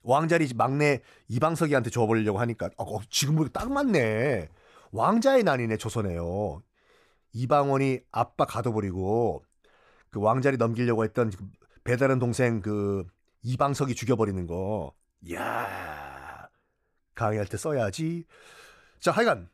왕자리 막내, 이방석이한테 줘버리려고 하니까, 어, 지금 보니까 딱 맞네. 왕자의 난이네, 조선에요. 이방원이 아빠 가둬버리고, 그 왕자리 넘기려고 했던 배달은 동생, 그, 이방석이 죽여버리는 거. 야 강의할 때 써야지. 자, 하여간,